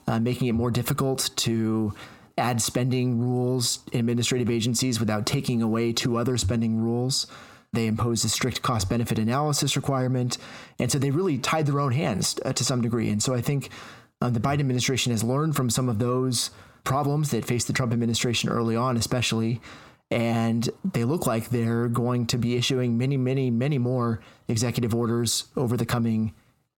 making it more difficult to Add spending rules in administrative agencies without taking away two other spending rules. They impose a strict cost benefit analysis requirement. And so they really tied their own hands uh, to some degree. And so I think um, the Biden administration has learned from some of those problems that faced the Trump administration early on, especially. And they look like they're going to be issuing many, many, many more executive orders over the coming